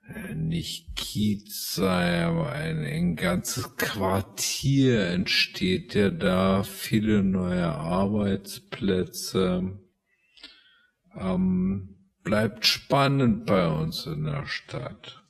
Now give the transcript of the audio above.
nicht Kiez sei, aber ein, ein ganzes Quartier entsteht ja da. Viele neue Arbeitsplätze ähm, bleibt spannend bei uns in der Stadt.